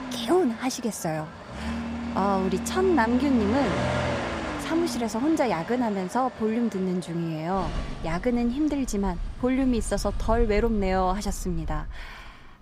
개운 하시겠어요? 아 우리 천남규님은 사무실에서 혼자 야근하면서 볼륨 듣는 중이에요. 야근은 힘들지만 볼륨이 있어서 덜 외롭네요 하셨습니다.